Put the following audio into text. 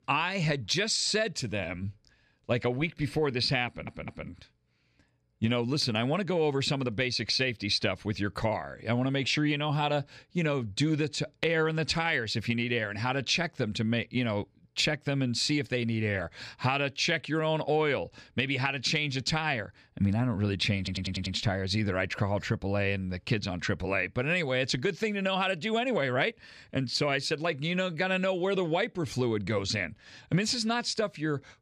I had just said to them, like, a week before this happened, you know, listen, I want to go over some of the basic safety stuff with your car. I want to make sure you know how to, you know, do the t- air in the tires if you need air and how to check them to make, you know, check them and see if they need air. How to check your own oil, maybe how to change a tire. I mean, I don't really change tires either. I call AAA and the kids on AAA. But anyway, it's a good thing to know how to do anyway, right? And so I said, like, you know, got to know where the wiper fluid goes in. I mean, this is not stuff you're